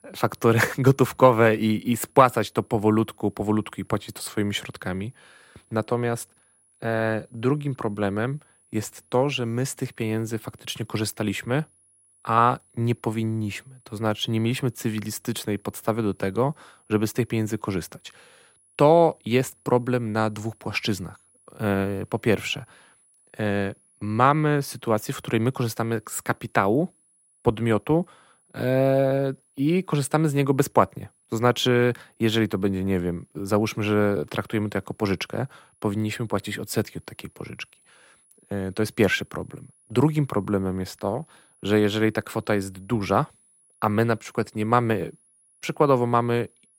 faktury gotówkowe i, i spłacać to powolutku, powolutku i płacić to swoimi środkami. Natomiast drugim problemem jest to, że my z tych pieniędzy faktycznie korzystaliśmy, a nie powinniśmy. To znaczy, nie mieliśmy cywilistycznej podstawy do tego, żeby z tych pieniędzy korzystać. To jest problem na dwóch płaszczyznach. Po pierwsze, Mamy sytuację, w której my korzystamy z kapitału podmiotu yy, i korzystamy z niego bezpłatnie. To znaczy, jeżeli to będzie, nie wiem, załóżmy, że traktujemy to jako pożyczkę, powinniśmy płacić odsetki od takiej pożyczki. Yy, to jest pierwszy problem. Drugim problemem jest to, że jeżeli ta kwota jest duża, a my na przykład nie mamy, przykładowo, mamy,